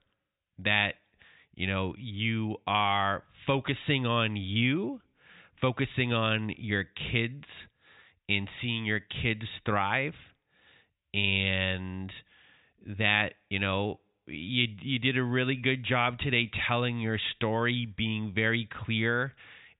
that you know you are focusing on you focusing on your kids and seeing your kids thrive and that you know you you did a really good job today telling your story being very clear